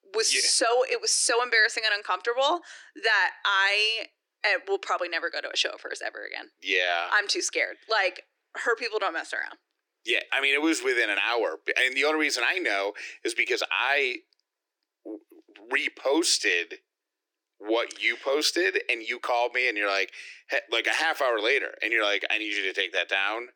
was yeah. so, it was so embarrassing and uncomfortable that I, and we'll probably never go to a show of hers ever again. Yeah. I'm too scared. Like, her people don't mess around. Yeah. I mean, it was within an hour. And the only reason I know is because I w- reposted what you posted and you called me and you're like, like a half hour later. And you're like, I need you to take that down.